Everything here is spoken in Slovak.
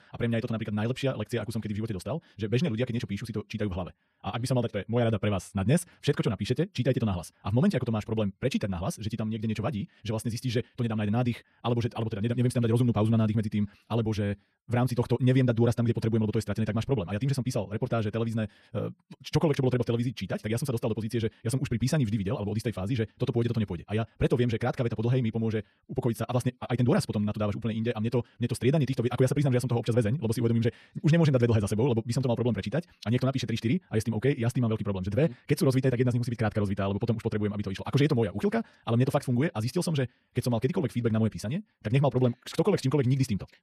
A pre mňa je toto napríklad najlepšia lekcia, akú som kedy v živote dostal, že bežne ľudia, keď niečo píšu, si to čítajú v hlave. A ak by som mal dať, to je moja rada pre vás na dnes, všetko, čo napíšete, čítajte to na hlas. A v momente, ako to máš problém prečítať na hlas, že ti tam niekde niečo vadí, že vlastne zistíš, že to nedám na jeden nádych, alebo, že, alebo teda nedám, neviem si tam dať rozumnú pauzu na nádych medzi tým, alebo že v rámci tohto neviem dať dôraz tam, kde potrebujem, lebo to je stratené, tak máš problém. A ja tým, že som písal reportáže, televízne e- Čokoľvek, čo bolo treba v televízii čítať, tak ja som sa dostal do pozície, že ja som už pri písaní vždy videl, alebo od istej fázy, že toto pôjde, toto nepôjde. A ja preto viem, že krátka veta po dlhej mi pomôže. Upokojiť sa a vlastne aj ten dôraz potom na to dávaš úplne inde a mne to mne to striedanie týchto ako ja sa priznám, že ja som toho občas väzeň, lebo si uvedomím, že už nemôžem dať dve dlhé za sebou, lebo by som to mal problém prečítať. A niekto napíše 3-4 a je s tým OK, ja s tým mám veľký problém. Že dve, keď sú rozvité, tak jedna z nich musí byť krátka rozvitá, lebo potom už potrebujem, aby to išlo. Akože je to moja uchylka, ale mne to fakt funguje a zistil som, že keď som mal kedykoľvek feedback na moje písanie tak nech mal problém s ktokoľvek, s čímkoľvek, nikdy s týmto.